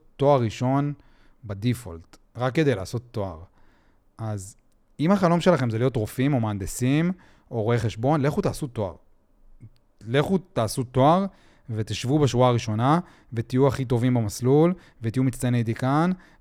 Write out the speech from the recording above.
תואר ראשון בדיפולט, רק כדי לעשות תואר. אז אם החלום שלכם זה להיות רופאים, או מהנדסים, או רואי חשבון, לכו תעשו תואר. לכו, תעשו תואר, ותשבו בשורה הראשונה, ותהיו הכי טובים במסלול, ותהיו מצטייני דיקן,